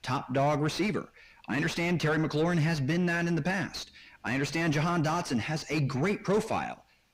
top dog receiver. I understand Terry McLaurin has been that in the past, I understand Jahan Dotson has a great profile.